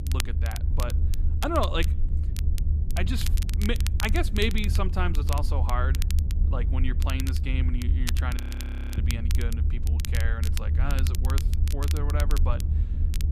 look at that but i don't know like i just i guess maybe sometimes it's also hard like when you're playing this game and you, you're trying going to be any good and if people would care and it's like uh, oh, is it worth worth it or whatever but